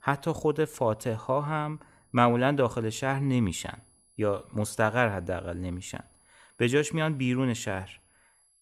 حتی خود فاتح ها هم معمولا داخل شهر نمیشن یا مستقر حداقل نمیشن به جاش میان بیرون شهر